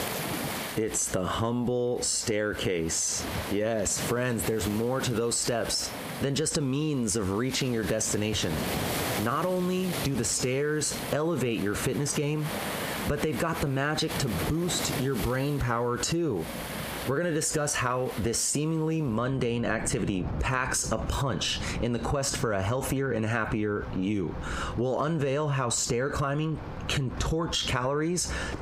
It's the humble staircase. Yes, friends, there's more to those steps than just a means of reaching your destination. Not only do the stairs elevate your fitness game, but they've got the magic to boost your brain power too. We're going to discuss how this seemingly mundane activity packs a punch in the quest for a healthier and happier you. We'll unveil how stair climbing can torch calories,